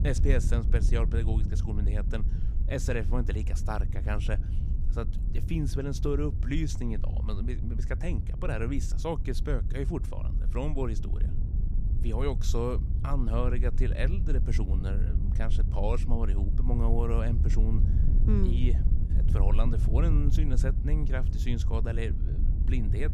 SPSM, Specialpedagogiska skolmyndigheten. SRF var inte lika starka kanske. Så att det finns väl en större upplysning idag, men vi ska tänka på det här och vissa saker spökar ju fortfarande från vår historia. Vi har ju också anhöriga till äldre personer, kanske ett par som har varit ihop i många år och en person mm. i ett förhållande får en synnedsättning, kraftig synskada eller